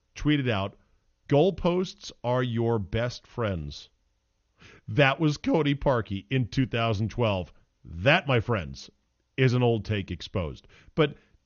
tweeted out, Goal posts are your best friends. That was Cody Parkey in 2012. That, my friends, is an old take exposed. But